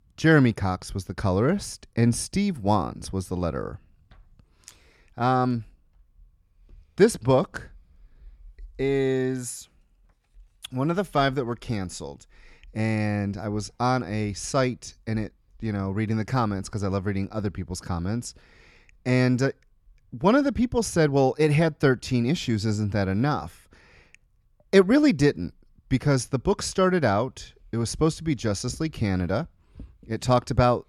Jeremy Cox was the colorist, and Steve Wands was the letterer. Um, this book is one of the five that were canceled. And I was on a site and it, you know, reading the comments because I love reading other people's comments. And uh, one of the people said, well, it had 13 issues. Isn't that enough? It really didn't because the book started out, it was supposed to be Justice League Canada. It talked about